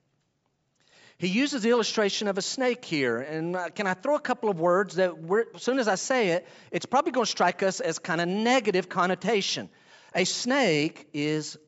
He uses the illustration of a snake here. And can I throw a couple of words that, we're, as soon as I say it, it's probably going to strike us as kind of negative connotation? A snake is